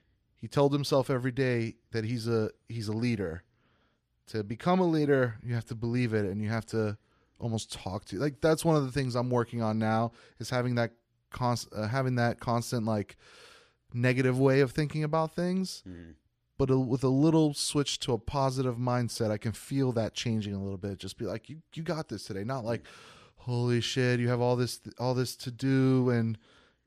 he told himself every day that he's a he's a leader to become a leader you have to believe it and you have to almost talk to you. Like that's one of the things I'm working on now is having that const- uh, having that constant, like negative way of thinking about things. Mm-hmm. But a- with a little switch to a positive mindset, I can feel that changing a little bit. Just be like, you, you got this today. Not like, mm-hmm. holy shit, you have all this, th- all this to do and